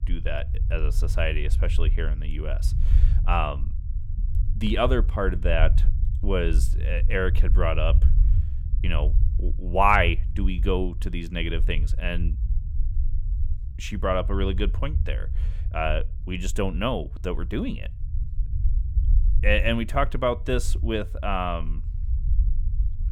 do that as a society especially here in the us um the other part of that was uh, eric had brought up you know why do we go to these negative things and she brought up a really good point there uh we just don't know that we're doing it and we talked about this with um